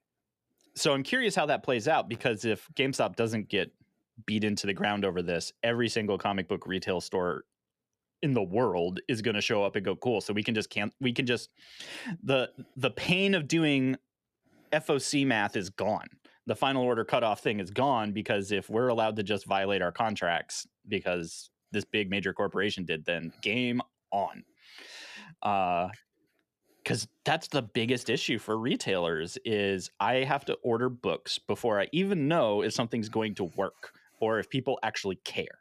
So I'm curious how that plays out because if GameStop doesn't get beat into the ground over this, every single comic book retail store in the world is going to show up and go cool. So we can just can't we can just the the pain of doing FOC math is gone. The final order cutoff thing is gone because if we're allowed to just violate our contracts because this big major corporation did then game on. Uh cuz that's the biggest issue for retailers is I have to order books before I even know if something's going to work or if people actually care.